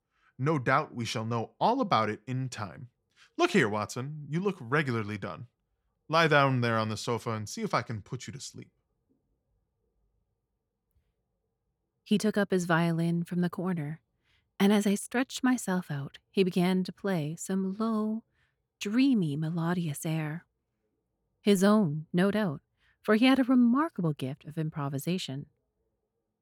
No doubt we shall know all about it in time. Look here, Watson, you look regularly done. Lie down there on the sofa and see if I can put you to sleep. He took up his violin from the corner, and as I stretched myself out, he began to play some low. Dreamy, melodious air. His own, no doubt, for he had a remarkable gift of improvisation.